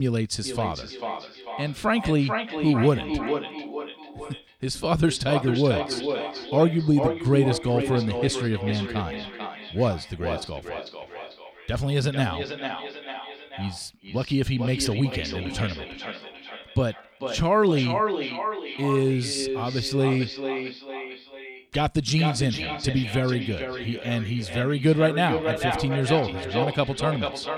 his father. And frankly, who wouldn't? his father's Tiger Woods, arguably the greatest golfer in the history of mankind, was the greatest golfer. Definitely isn't now. He's lucky if he makes a weekend in a tournament. But Charlie is obviously got the genes in him to be very good. He and he's very good right now at fifteen years old, has won a couple tournaments.